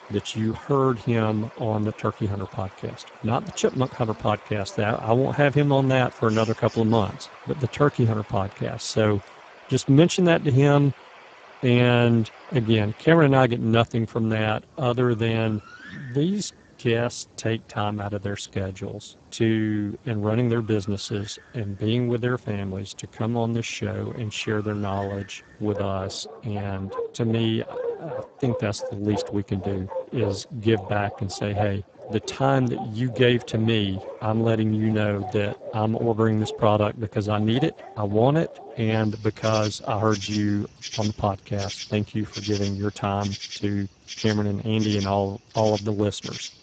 that you heard him on the Turkey Hunter podcast not the Chipmunk Hunter podcast that I won't have him on that for another couple of months but the Turkey Hunter podcast so just mention that to him and again Cameron and I get nothing from that other than these Guests take time out of their schedules to and running their businesses and being with their families to come on this show and share their knowledge with us. And to me, I think that's the least we can do is give back and say, Hey, the time that you gave to me, I'm letting you know that I'm ordering this product because I need it, I want it, and because I heard you on the podcast. Thank you for giving your time to. Cameron and Andy and all all of the listeners.